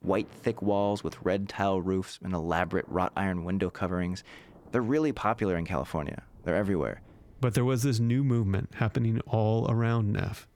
White, thick walls with red tile roofs and elaborate wrought iron window coverings—they're really popular in California. They're everywhere. But there was this new movement happening all around Neff.